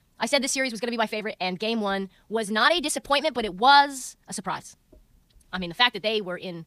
I said this series was gonna be my favorite, and game one was not a disappointment, but it was a surprise. I mean, the fact that they were in